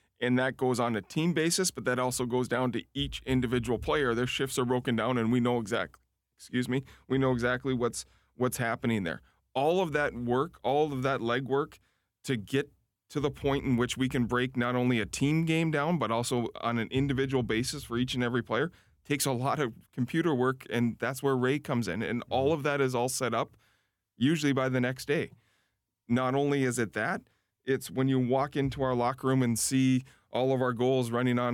and that goes on a team basis. But that also goes down to each individual player. Their shifts are broken down, and we know exactly. Excuse me. We know exactly what's what's happening there. All of that work, all of that legwork, to get to the point in which we can break not only a team game down but also on an individual basis for each and every player it takes a lot of computer work and that's where Ray comes in and all of that is all set up usually by the next day not only is it that it's when you walk into our locker room and see all of our goals running